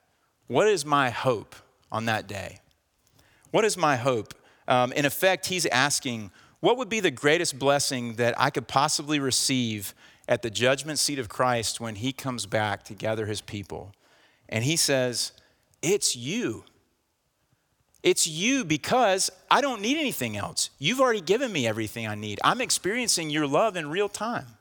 what is my hope on that day? What is my hope? Um, in effect, he's asking, What would be the greatest blessing that I could possibly receive at the judgment seat of Christ when he comes back to gather his people? And he says, It's you. It's you because I don't need anything else. You've already given me everything I need, I'm experiencing your love in real time.